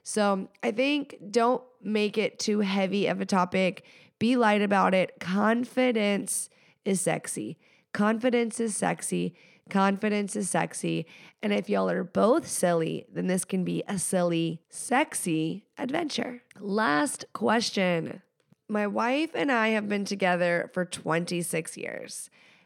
So, I think don't make it too heavy of a topic. Be light about it. Confidence is sexy. Confidence is sexy. Confidence is sexy. And if y'all are both silly, then this can be a silly, sexy adventure. Last question. My wife and I have been together for 26 years.